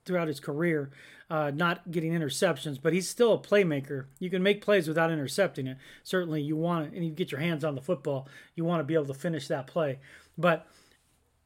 throughout his career uh, not getting interceptions but he's still a playmaker you can make plays without intercepting it certainly you want to and you get your hands on the football you want to be able to finish that play but